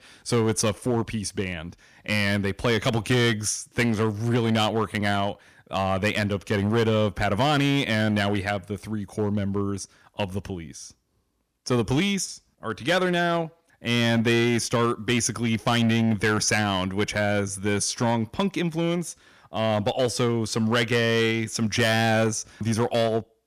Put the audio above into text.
so it's a four piece band and they play a couple gigs things are really not working out uh, they end up getting rid of Padavani, and now we have the three core members of the police. So the police are together now, and they start basically finding their sound, which has this strong punk influence, uh, but also some reggae, some jazz. These are all